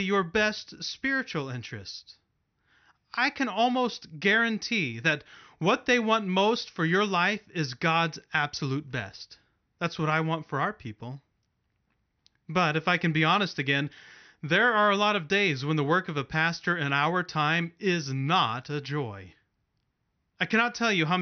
your best spiritual interests. I can almost guarantee that what they want most for your life is God's absolute best. That's what I want for our people. But if I can be honest again, there are a lot of days when the work of a pastor in our time is not a joy. I cannot tell you how